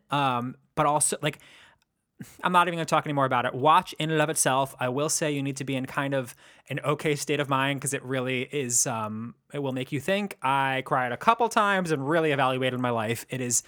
Um, but also, like, I'm not even gonna talk anymore about it. Watch in and of itself. I will say you need to be in kind of an okay state of mind because it really is. Um, it will make you think. I cried a couple times and really evaluated my life. It is